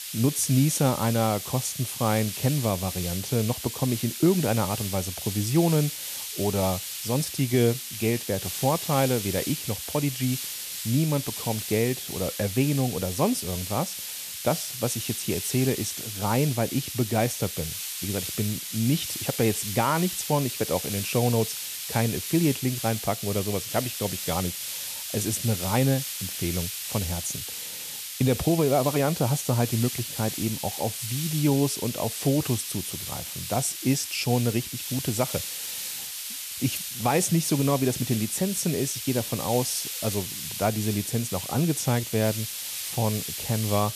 Nutznießer einer kostenfreien Canva-Variante, noch bekomme ich in irgendeiner Art und Weise Provisionen oder sonstige Geldwerte Vorteile, weder ich noch Podigy, niemand bekommt Geld oder Erwähnung oder sonst irgendwas. Das, was ich jetzt hier erzähle, ist rein, weil ich begeistert bin. Wie gesagt, ich bin nicht, ich habe jetzt gar nichts von. ich werde auch in den Show Notes keinen Affiliate Link reinpacken oder sowas. Ich habe ich glaube ich gar nicht. Es ist eine reine Empfehlung von Herzen. In der Pro Variante hast du halt die Möglichkeit eben auch auf Videos und auf Fotos zuzugreifen. Das ist schon eine richtig gute Sache. Ich weiß nicht so genau, wie das mit den Lizenzen ist. Ich gehe davon aus, also da diese Lizenzen auch angezeigt werden von Canva,